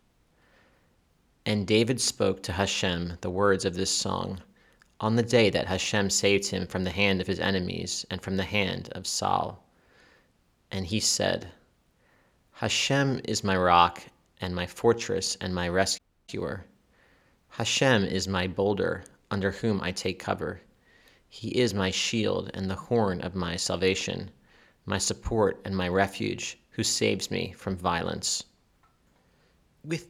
And David spoke to Hashem the words of this song, on the day that Hashem saved him from the hand of his enemies and from the hand of Saul. And he said, Hashem is my rock and my fortress and my rescuer. Hashem is my boulder under whom I take cover. He is my shield and the horn of my salvation, my support and my refuge. Who saves me from violence. With